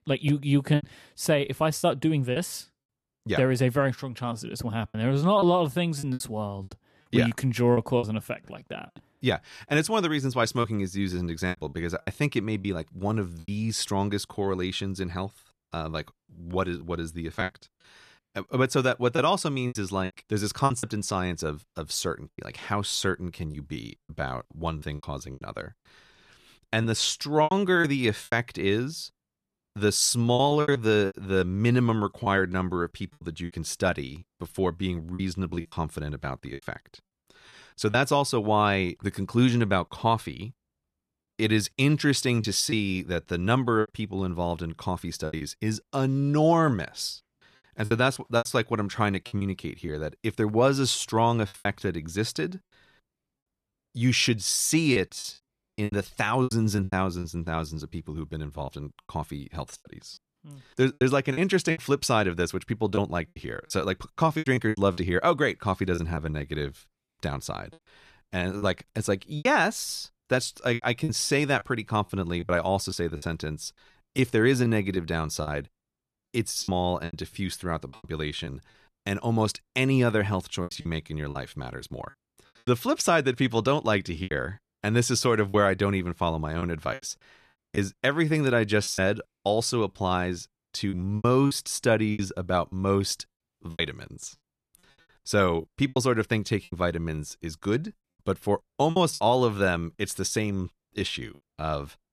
like you, you can say if I start doing this, yeah. there is a very strong chance that this will happen. There's not a lot of things in this world where yeah. you can draw a cause and effect like that. Yeah, and it's one of the reasons why smoking is used as an example because I think it may be like one of the strongest correlations in health. Uh, like, what is what is the effect? But so that what that also means is like there's this concept in science of of certainty. Like, how certain can you be about one thing causing another? And the stronger the effect is, the smaller the the minimum required number of people that you can study before being reasonably confident about the effect. So that's also why the conclusion about coffee. It is interesting to see that the number of people involved in coffee studies is enormous, and so that's that's like what I'm trying to communicate here. That if there was a strong effect that existed, you should see it in the thousands and thousands and thousands of people who've been involved in coffee health studies. Mm. There's, there's like an interesting flip side of this, which people don't like to hear. So, like coffee drinkers love to hear, "Oh, great, coffee doesn't have a negative." Downside. And like, it's like, yes, that's like, I can say that pretty confidently, but I also say the sentence if there is a negative downside, it's small and diffuse throughout the population. And almost any other health choice you make in your life matters more. The flip side that people don't like to hear, and this is sort of where I don't even follow my own advice, is everything that I just said also applies to most studies about most vitamins. So people sort of think taking vitamins is good, but for almost all of them it's the same issue of